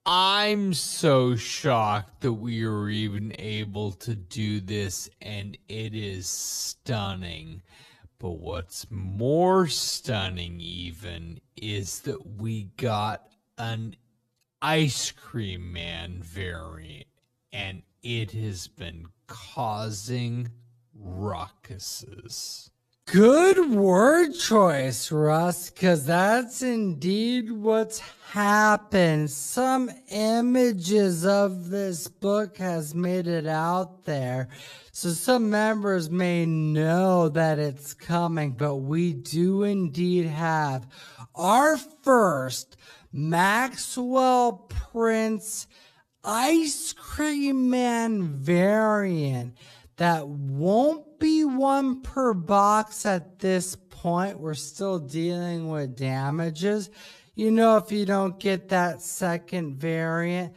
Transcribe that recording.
i'm so shocked that we were even able to do this and it is stunning but what's more stunning even is that we got an Ice Cream Man variant and it has been causing ruckuses. Good word choice, Russ, cuz that's indeed what's happened. Some images of this book has made it out there. So some members may know that it's coming, but we do indeed have our first Maxwell Prince Ice Cream Man variant that won't be one per box at this point. We're still dealing with damages. You know if you don't get that second variant,